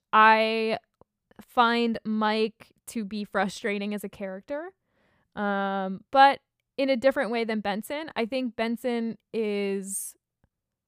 I find Mike to be frustrating as a character, um, but in a different way than Benson. I think Benson is